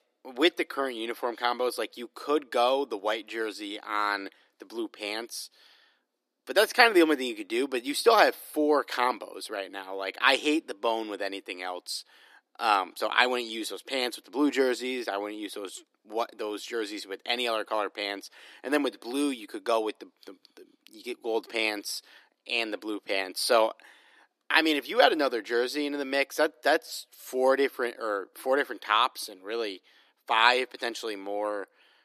with the current uniform combos, like you could go the white jersey on the blue pants, but that's kind of the only thing you could do. But you still have four combos right now. Like I hate the bone with anything else, um, so I wouldn't use those pants with the blue jerseys. I wouldn't use those what those jerseys with any other color pants. And then with blue, you could go with the, the, the you get gold pants and the blue pants. So. I mean, if you add another jersey into the mix, that that's four different or four different tops, and really five potentially more